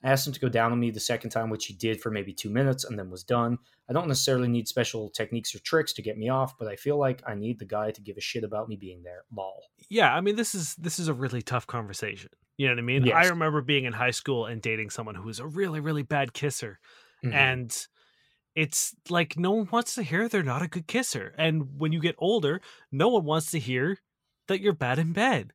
I asked him to go down on me the second time which he did for maybe 2 minutes and then was done. I don't necessarily need special techniques or tricks to get me off, but I feel like I need the guy to give a shit about me being there. Lol. Yeah, I mean this is this is a really tough conversation. You know what I mean? Yes. I remember being in high school and dating someone who was a really really bad kisser mm-hmm. and it's like no one wants to hear they're not a good kisser. And when you get older, no one wants to hear that you're bad in bed.